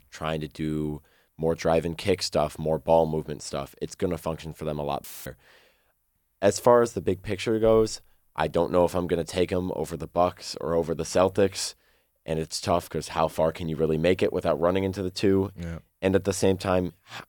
trying to do more drive and kick stuff more ball movement stuff it's going to function for them a lot better as far as the big picture goes i don't know if i'm going to take them over the bucks or over the celtics and it's tough because how far can you really make it without running into the two yeah. and at the same time